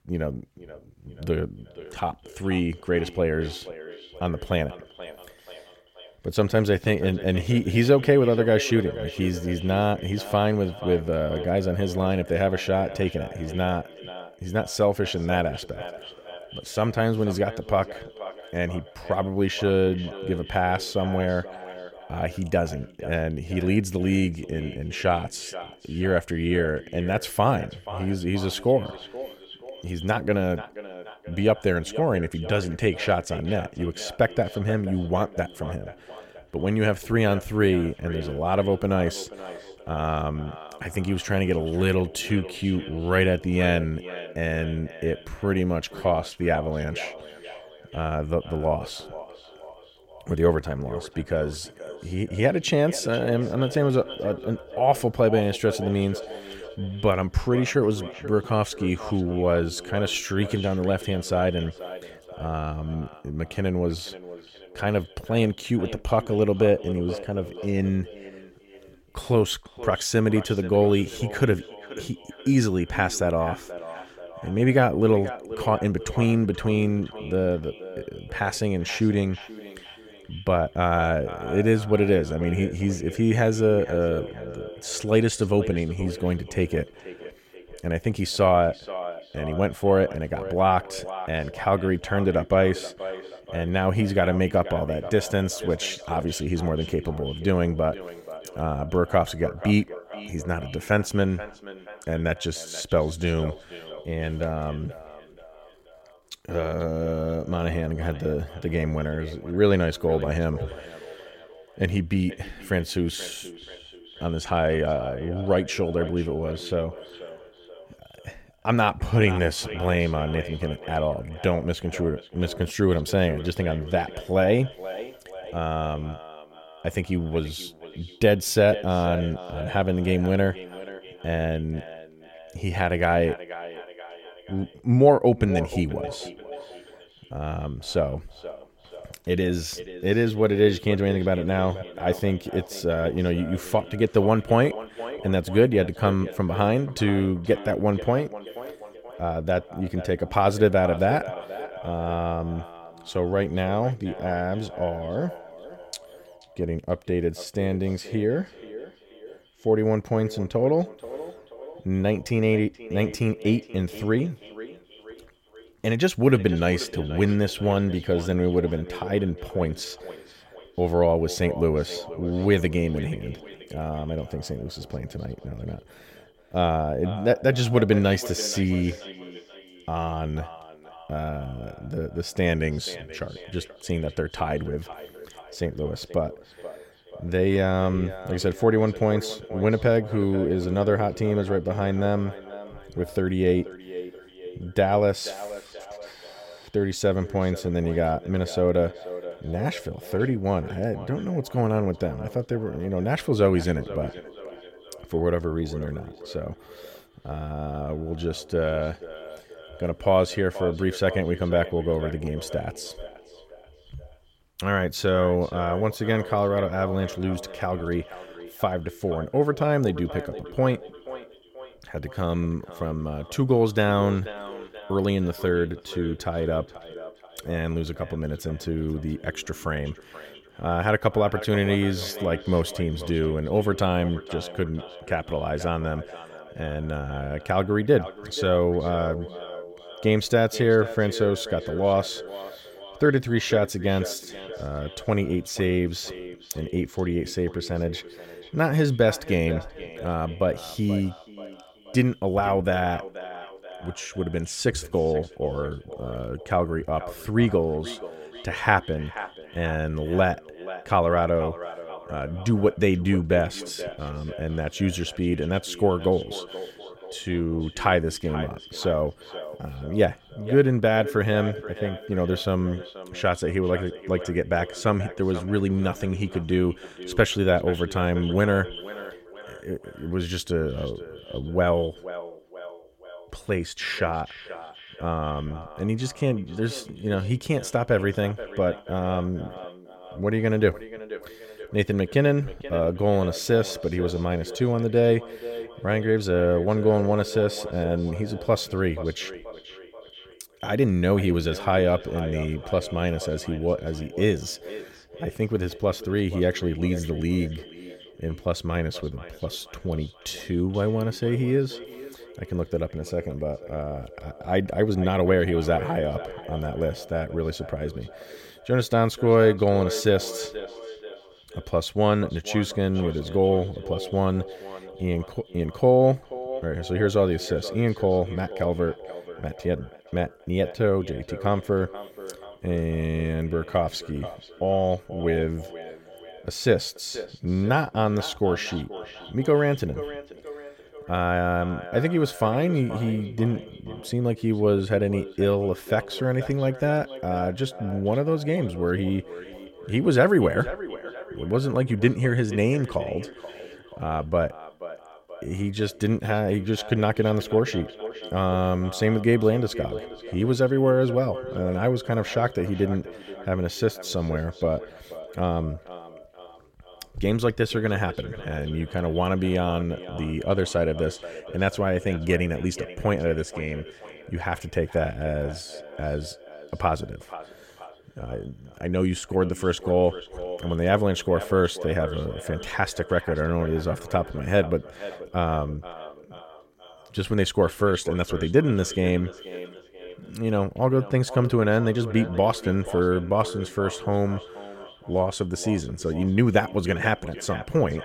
you know, the top three greatest players on the planet but sometimes i think and, and he, he's okay with other guys shooting like he's he's not he's fine with with uh, guys on his line if they have a shot taking it he's not he's not selfish in that aspect but sometimes when he's got the puck and he probably should give a pass somewhere uh, he doesn't and he leads the league in in shots year after year and that's fine he's he's a scorer he's not gonna be up there and scoring if he doesn't take shots on net. You expect that from him. You want that from him. But when you have three on three and there's a lot of open ice, um, I think he was trying to get a little too cute right at the end. And it pretty much cost the Avalanche uh, the, the loss or the overtime loss because he, he had a chance. And I'm not saying it was a, a, an awful play by any stretch of the means. But I'm pretty sure it was Burakovsky who was kind of streaking down the left hand side, and um, McKinnon was kind of playing cute with the puck a little bit, and he was kind of in close proximity to the goalie. He could have he easily passed that off, and maybe got a little caught in between between the the passing and shooting but uh it is what it is i mean he he's if he has a, a the slightest of opening he's going to take it and i think he saw it and he went for it and it got blocked and calgary turned it up ice and now he's got to make up all that distance which obviously he's more than capable of doing but uh has got beat he's not a defenseman and that just spells doom and um uh, Monaghan had the, the game winner. It was a really nice goal by him, and he beat Francis on this high uh, right shoulder, I believe it was. So I'm not putting this blame on Nathan McKinnon at all. Don't misconstrue misconstrue what I'm saying. I just think on that play, um, I think he was dead set on on having the game winner, and he had a guy r- more open than he was. Um, so it is it is what it is. You can't do anything about it now. I think it's uh you know, you, you fought to get the one point, and that's good. You had to come from behind to get that one point. Uh that you can take a positive out of that. Um so right now the abs are getting updated standings here. Forty-one points in total, nineteen eighty nineteen eight and three. And it just would have been nice to win this one because then we would have been tied in points overall with St. Louis, with a game in hand. Um, I don't think St. Louis is playing tonight. No, they're not. Uh, it, that, that just would have been nice to see on uh, the the standings chart, just seeing that they're tied with St. Louis. But they, um, like I said, forty one points. Winnipeg, who is another hot team, is right behind them with thirty eight. Dallas. 37 points, and then you got Minnesota, Nashville, 31. I don't know what's going on with them. I thought they were, you know, Nashville's always in it, but for whatever reason, they're not. So uh, we'll just uh, gonna pause here for a brief second. When we come back, we'll go over the game stats. All right. So uh, once again, Colorado Avalanche lose to Calgary, five to four in overtime. They do pick up a point. Had to come from uh, two goals down early in the third to tie it up and lose a couple minutes into the extra frame. Uh, had a couple opportunities like most teams do, and overtime just couldn't capitalize on them, and uh, Calgary did. So uh, game stats here. Fransos got the loss. 33 shots against, uh, 28 saves, and 848 save percentage. Not his best game, uh, but he didn't allow that Which would have been sixth goal, or uh, Calgary up three goals to happen and let Colorado uh, do what they do best. um, And that's user speed and that's score goals to tie this game up. So, uh, yeah, good and bad for him. I think, you know, there's some shots that he would like to to get back. Some, there was really nothing he could do, especially that overtime winner. It it was just a, a, a well. Placed shot, um, and he just can't. There's, you know, he can't stop everything. But um, what are you gonna do? Nathan McKinnon a goal and assist, but he was a minus two on the day. Ryan Graves, a one goal and one assist, and he's a plus three. Which I didn't know he was as high up in the plus minus as he was as he is. I think with his plus three, he actually leads the league in plus minus with a plus twenty two. I want to say he is. I can look that up in a second, but uh, I, I was not aware he was that high up on that list. That really surprised me. Jonas Donskoy, goal and assists, a plus one. Nachuskin with his goal, a plus one. Ian, Co- Ian Cole, all right, so here's all the assists Ian Cole, Matt Calvert, Matt, Tied- Matt Nieto, JT Comfer, and Burakovsky, all with assists, not on the score sheet. Miko Rantanen. Um, I think he was fine. He, he didn't seem like he was had any ill effects or anything like that. Uh, just one of those games where he, he was everywhere. It wasn't like you didn't hear his name called. Uh, but he just didn't have, he just could not get on the score sheet. Um, same with Gabe Landeskog. He was everywhere as well. And I was kind of shocked that he didn't have an assist somewhere, but, um, games like this are going to happen and you kind of want to be on the other side of this and that's why i think getting at least a point out of this game you have to take that as as a positive uh, i know you scored the first goal and when the avalanche score first they have a fantastic record i don't know what it is off the top of my head but um, just when they score first and that's what they did in this game you know all good things come to an end they just beat boston for boston's first home Loss of the season, so you knew that was going to happen at some point.